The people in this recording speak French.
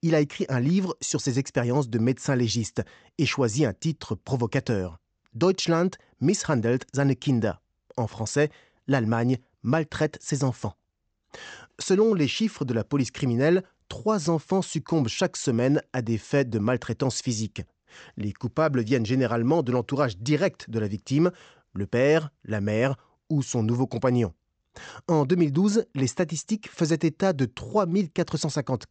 il a écrit un livre sur ses expériences de médecin légiste et choisi un titre provocateur. « Deutschland misshandelt seine Kinder ». En français, « L'Allemagne maltraite ses enfants ». Selon les chiffres de la police criminelle, trois enfants succombent chaque semaine à des faits de maltraitance physique. Les coupables viennent généralement de l'entourage direct de la victime, le père, la mère ou son nouveau compagnon. En 2012, les statistiques faisaient état de 3450